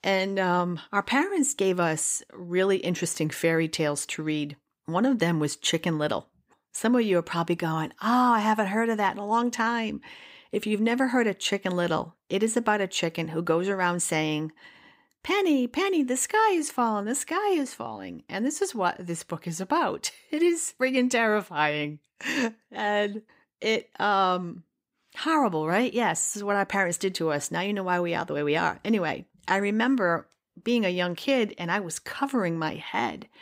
and um, our parents gave us really interesting fairy tales to read. One of them was Chicken Little. Some of you are probably going, Oh, I haven't heard of that in a long time. If you've never heard of Chicken Little, it is about a chicken who goes around saying, Penny, Penny, the sky is falling. The sky is falling. And this is what this book is about. It is freaking terrifying and it, um, horrible, right? Yes. This is what our parents did to us. Now you know why we are the way we are. Anyway, I remember being a young kid and I was covering my head